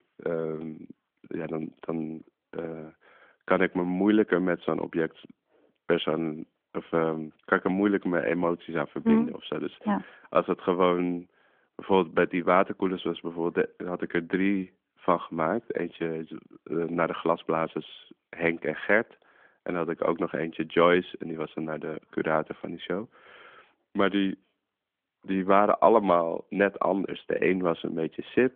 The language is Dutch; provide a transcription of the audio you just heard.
um, ja dan, dan uh, kan ik me moeilijker met zo'n object persoon of um, kan ik er moeilijk mijn emoties aan verbinden mm. ofzo dus ja. als het gewoon bijvoorbeeld bij die waterkoelers was bijvoorbeeld de, had ik er drie van gemaakt eentje naar de glasblazers Henk en Gert en dan had ik ook nog eentje Joyce en die was dan naar de curator van die show maar die die waren allemaal net anders. De een was een beetje sip